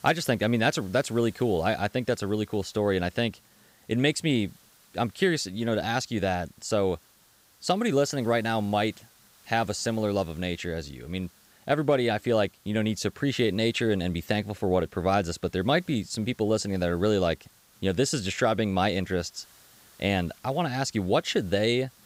I just think, I mean, that's a, that's really cool. I, I think that's a really cool story. And I think it makes me, I'm curious, you know, to ask you that. So somebody listening right now might have a similar love of nature as you. I mean, everybody, I feel like, you know, needs to appreciate nature and, and be thankful for what it provides us. But there might be some people listening that are really like, you know, this is describing my interests. And I want to ask you, what should they,